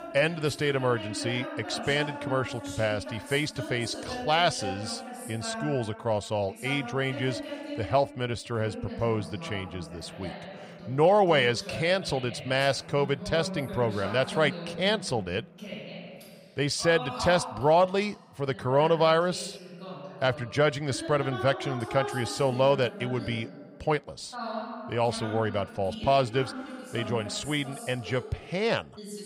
end of the state emergency, expanded commercial capacity, face to face classes in schools across all age ranges. The health minister has proposed the changes this week. Norway has canceled its mass COVID testing program. That's right, canceled it. They said to test broadly for the coronavirus after judging the spread of infection in the country is so low that it would be pointless they also worry about false positives they join sweden and japan